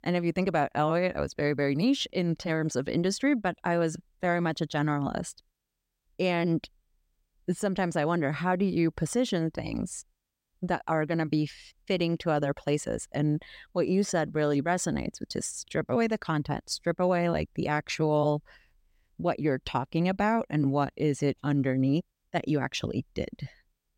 And if you think about Elway, I was very, very niche in terms of industry, but I was very much a generalist. And sometimes I wonder, how do you position things? That are gonna be fitting to other places, and what you said really resonates. Which is strip away the content, strip away like the actual what you're talking about, and what is it underneath that you actually did.